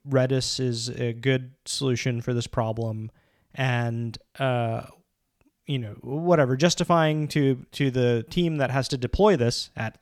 Redis is a good solution for this problem and uh you know whatever justifying to, to the team that has to deploy this at